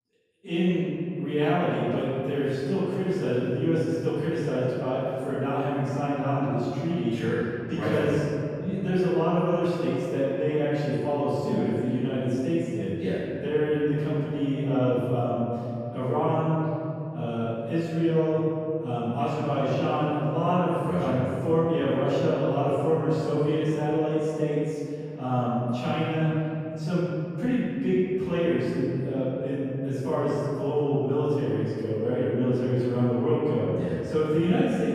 in reality, but they're still criticized, or the U.S. is still criticized by for not having signed on to this treaty. Sure, because Rightfully. there's a lot of other states that may actually follow suit if the United States did. Yeah. They're in the company of um, Iran, uh, Israel, um, Azerbaijan, a lot of Russia. Um, for- yeah Russia, a lot of former Soviet satellite states, um, China, some pretty big players in uh, in as far as global militaries go, right, or militaries around the world go. Yeah. so if the united